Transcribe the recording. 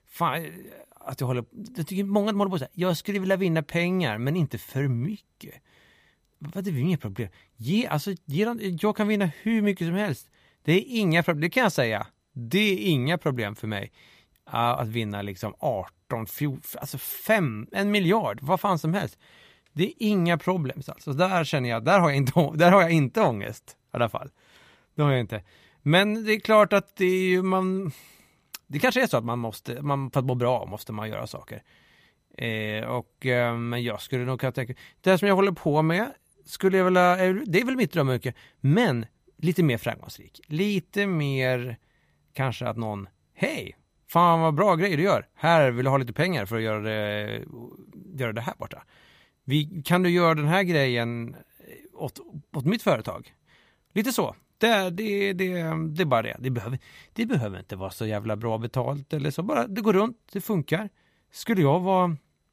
jag håller på, jag tycker många mål på att jag skulle vilja vinna pengar, men inte för mycket. Vad det är ju inga problem. Ge, alltså, jag kan vinna hur mycket som helst. Det är inga problem, det kan jag säga. Det är inga problem för mig. Att vinna liksom 18, 14, alltså 5, en miljard, vad fan som helst. Det är inga problem. alltså. Så där känner jag, där har jag, inte, där har jag inte ångest i alla fall. Det har jag inte. Men det är klart att det är ju man... Det kanske är så att man måste, man, för att må bra, måste man göra saker. Eh, och eh, men jag skulle nog kunna tänka, det som jag håller på med skulle jag vilja, det är väl mitt mycket, Men lite mer framgångsrik. Lite mer kanske att någon, hej! Fan vad bra grejer du gör. Här vill du ha lite pengar för att göra, göra det här borta. Vi, kan du göra den här grejen åt, åt mitt företag? Lite så. Det, det, det, det är bara det. Det behöver, det behöver inte vara så jävla bra betalt. Eller så. Bara, det går runt. Det funkar. skulle jag vara